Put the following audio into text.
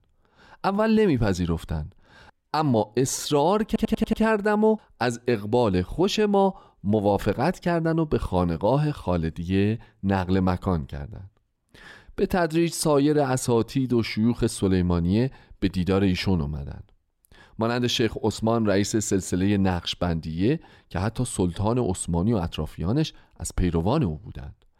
اول نمیپذیرفتند اما اصرار کردم و از اقبال خوش ما موافقت کردن و به خانقاه خالدیه نقل مکان کردند. به تدریج سایر اساتید و شیوخ سلیمانیه به دیدار ایشون اومدن مانند شیخ عثمان رئیس سلسله نقشبندیه که حتی سلطان عثمانی و اطرافیانش از پیروان او بودند